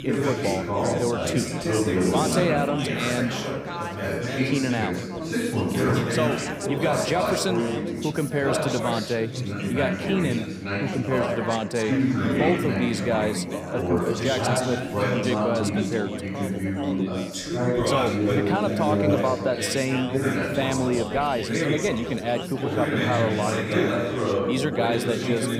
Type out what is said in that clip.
in football, there were two: Devonte Adams and Keenan Allen. So you've got Jefferson, who compares to Devonte. You got Keenan, who compares to Devonte, and both of these guys have Jackson Smith and Jigba has compared to. So you're kind of talking about that same family of guys, and and again, you can add Cooper Cup and Tyler Lockett to it. These are guys that just